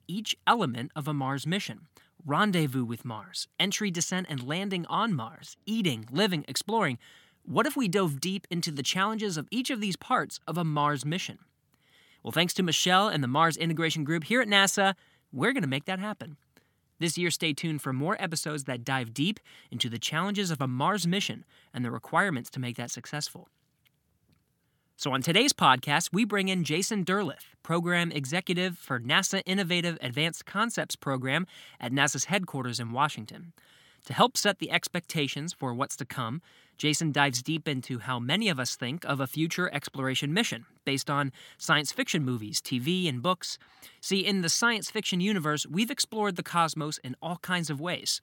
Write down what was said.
each element of a Mars mission rendezvous with Mars, entry, descent, and landing on Mars, eating, living, exploring? What if we dove deep into the challenges of each of these parts of a Mars mission? Well, thanks to Michelle and the Mars Integration Group here at NASA, we're going to make that happen. This year stay tuned for more episodes that dive deep into the challenges of a Mars mission and the requirements to make that successful. So on today's podcast, we bring in Jason Durlith, Program Executive for NASA Innovative Advanced Concepts Program at NASA's headquarters in Washington, to help set the expectations for what's to come. Jason dives deep into how many of us think of a future exploration mission based on science fiction movies, TV, and books. See, in the science fiction universe, we've explored the cosmos in all kinds of ways.